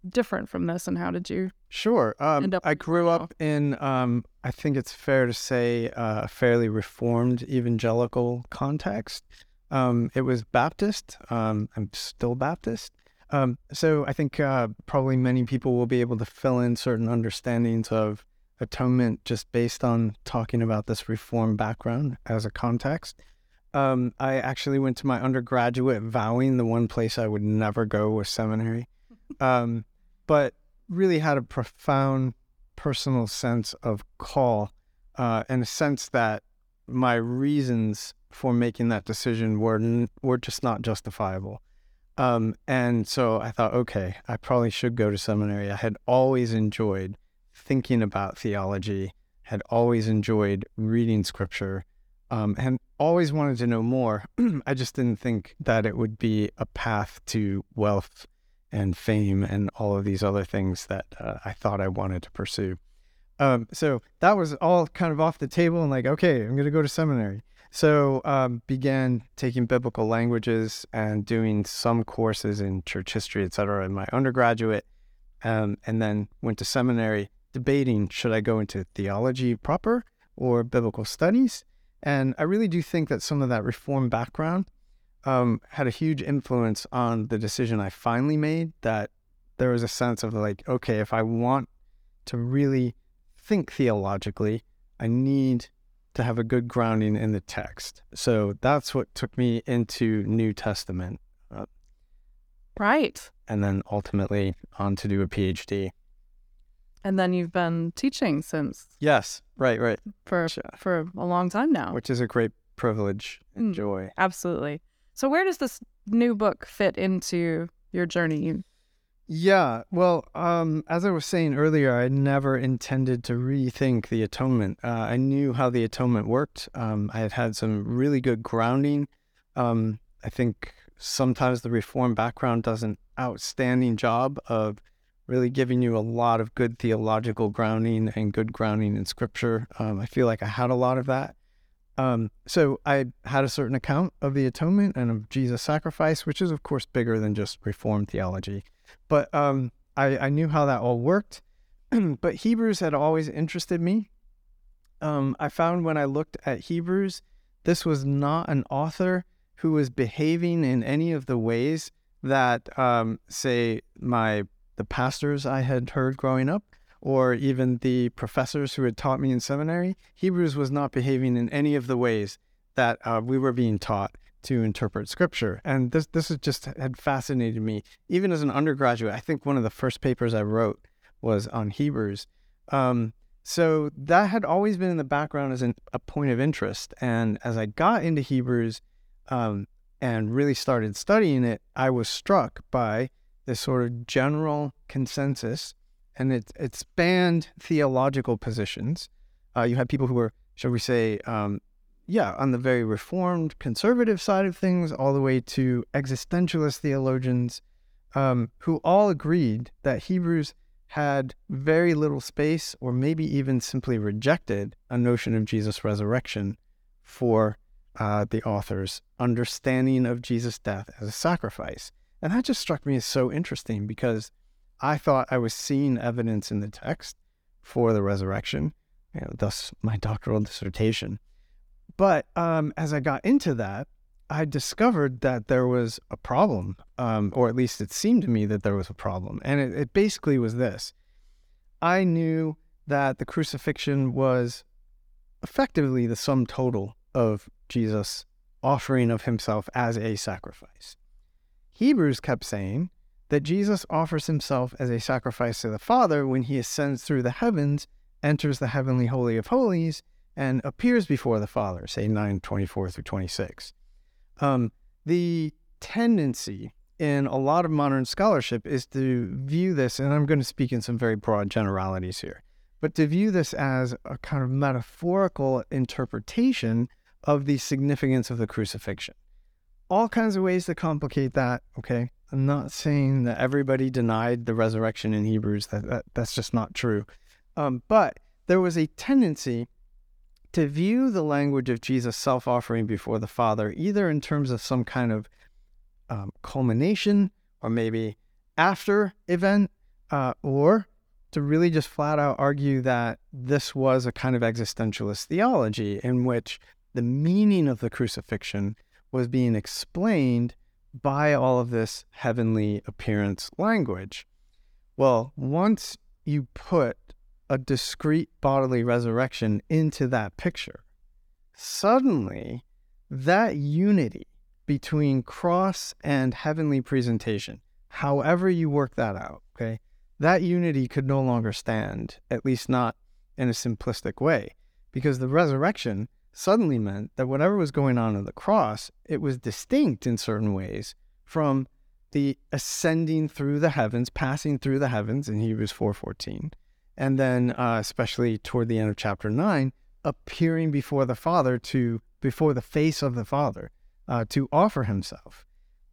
different from this and how did you Sure. Um end up- i grew up in um I think it's fair to say a fairly reformed evangelical context. Um, it was Baptist. Um, I'm still Baptist. Um, so I think uh, probably many people will be able to fill in certain understandings of atonement just based on talking about this reformed background as a context. Um, I actually went to my undergraduate vowing, the one place I would never go was seminary, um, but really had a profound personal sense of call uh, and a sense that my reasons for making that decision were n- were just not justifiable. Um, and so I thought okay, I probably should go to seminary. I had always enjoyed thinking about theology, had always enjoyed reading scripture um, and always wanted to know more. I just didn't think that it would be a path to wealth. And fame, and all of these other things that uh, I thought I wanted to pursue. Um, so that was all kind of off the table, and like, okay, I'm going to go to seminary. So um, began taking biblical languages and doing some courses in church history, et cetera, in my undergraduate. Um, and then went to seminary debating should I go into theology proper or biblical studies. And I really do think that some of that reform background. Um, had a huge influence on the decision I finally made that there was a sense of like, okay, if I want to really think theologically, I need to have a good grounding in the text. So that's what took me into New Testament. Right. And then ultimately on to do a PhD. And then you've been teaching since? Yes. Right, right. For, sure. for a long time now. Which is a great privilege and joy. Mm, absolutely. So, where does this new book fit into your journey? Yeah, well, um, as I was saying earlier, I never intended to rethink the atonement. Uh, I knew how the atonement worked. Um, I had had some really good grounding. Um, I think sometimes the Reformed background does an outstanding job of really giving you a lot of good theological grounding and good grounding in scripture. Um, I feel like I had a lot of that. Um, so I had a certain account of the atonement and of Jesus' sacrifice, which is of course bigger than just Reformed theology. But um, I, I knew how that all worked. but Hebrews had always interested me. Um, I found when I looked at Hebrews, this was not an author who was behaving in any of the ways that, um, say, my the pastors I had heard growing up. Or even the professors who had taught me in seminary, Hebrews was not behaving in any of the ways that uh, we were being taught to interpret Scripture, and this this is just had fascinated me even as an undergraduate. I think one of the first papers I wrote was on Hebrews, um, so that had always been in the background as an, a point of interest. And as I got into Hebrews um, and really started studying it, I was struck by this sort of general consensus. And it, it spanned theological positions. Uh, you had people who were, shall we say, um, yeah, on the very reformed, conservative side of things, all the way to existentialist theologians um, who all agreed that Hebrews had very little space or maybe even simply rejected a notion of Jesus' resurrection for uh, the author's understanding of Jesus' death as a sacrifice. And that just struck me as so interesting because. I thought I was seeing evidence in the text for the resurrection, you know, thus my doctoral dissertation. But um, as I got into that, I discovered that there was a problem, um, or at least it seemed to me that there was a problem. And it, it basically was this I knew that the crucifixion was effectively the sum total of Jesus' offering of himself as a sacrifice. Hebrews kept saying, that jesus offers himself as a sacrifice to the father when he ascends through the heavens enters the heavenly holy of holies and appears before the father say nine twenty four through twenty six um, the tendency in a lot of modern scholarship is to view this and i'm going to speak in some very broad generalities here but to view this as a kind of metaphorical interpretation of the significance of the crucifixion all kinds of ways to complicate that okay i'm not saying that everybody denied the resurrection in hebrews that, that that's just not true um, but there was a tendency to view the language of jesus self-offering before the father either in terms of some kind of um, culmination or maybe after event uh, or to really just flat out argue that this was a kind of existentialist theology in which the meaning of the crucifixion Was being explained by all of this heavenly appearance language. Well, once you put a discrete bodily resurrection into that picture, suddenly that unity between cross and heavenly presentation, however you work that out, okay, that unity could no longer stand, at least not in a simplistic way, because the resurrection. Suddenly, meant that whatever was going on in the cross, it was distinct in certain ways from the ascending through the heavens, passing through the heavens in Hebrews four fourteen, and then uh, especially toward the end of chapter nine, appearing before the Father to before the face of the Father uh, to offer Himself.